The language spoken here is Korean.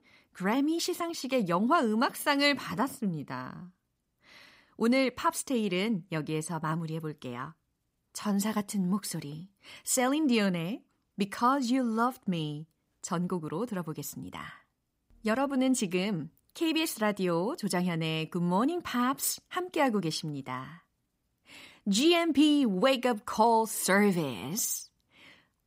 그래미 시상식의 영화음악상을 받았습니다. 오늘 팝스테일은 여기에서 마무리해볼게요. 전사같은 목소리, 셀린 디온의 Because You Loved Me 전곡으로 들어보겠습니다. 여러분은 지금 KBS 라디오 조장현의 Good Morning Pops 함께하고 계십니다. GMP Wake Up Call Service